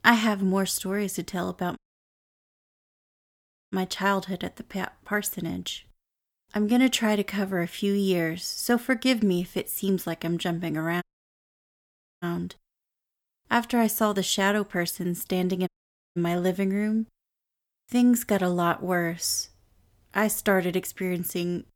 i have more stories to tell about my childhood at the pa- parsonage. i'm going to try to cover a few years, so forgive me if it seems like i'm jumping around. After I saw the shadow person standing in my living room, things got a lot worse. I started experiencing